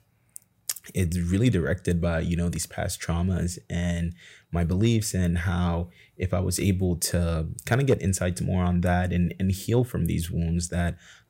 it's really directed by you know these past traumas and my beliefs and how, if I was able to kind of get insights more on that and, and heal from these wounds, that